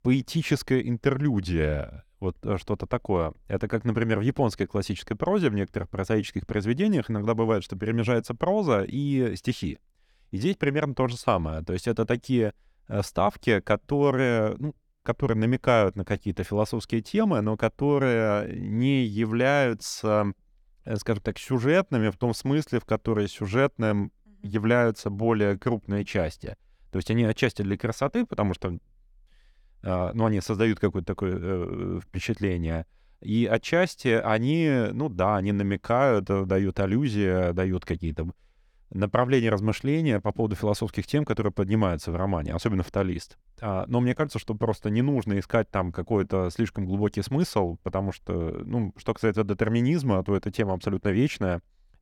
Поэтическая интерлюдия, вот что-то такое. Это, как, например, в японской классической прозе, в некоторых прозаических произведениях иногда бывает, что перемежается проза и стихи. И здесь примерно то же самое. То есть, это такие ставки, которые, ну, которые намекают на какие-то философские темы, но которые не являются, скажем так, сюжетными, в том смысле, в которой сюжетным являются более крупные части. То есть, они отчасти для красоты, потому что. Uh, но ну, они создают какое-то такое uh, впечатление. И отчасти они, ну да, они намекают, дают аллюзии, дают какие-то направления размышления по поводу философских тем, которые поднимаются в романе, особенно фаталист. Uh, но мне кажется, что просто не нужно искать там какой-то слишком глубокий смысл, потому что, ну, что касается детерминизма, то эта тема абсолютно вечная.